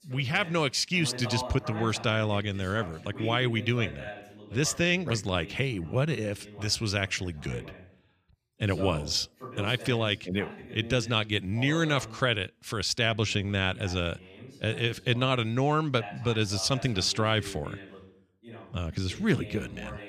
we have no excuse to just put the worst dialogue in there ever. Like, why are we doing that? This thing right. was like, Hey, what if this was actually good? And it was, and I feel like I it does not get near enough credit for establishing that as a, if and not a norm, but, but as a something to strive for, uh, cause it's really good, man.